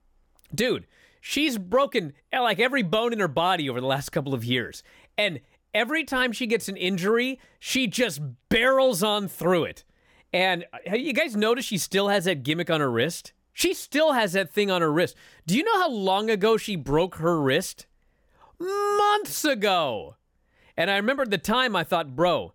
Dude, she's broken like every bone in her body over the last couple of years. And every time she gets an injury, she just barrels on through it. And you guys notice she still has that gimmick on her wrist? She still has that thing on her wrist. Do you know how long ago she broke her wrist? Months ago! And I remember at the time I thought, bro,